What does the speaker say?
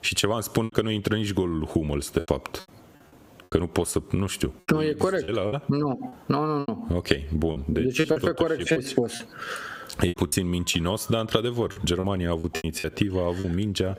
Și ceva îmi spune că nu intră nici golul Hummels, de fapt. Că nu pot să, nu știu. No, nu, e XG corect. Nu, no. Nu, nu, nu. Ok, bun. Deci, deci perfect e perfect corect ce ai spus. E puțin mincinos, dar într-adevăr, Germania a avut inițiativa, a avut mingea,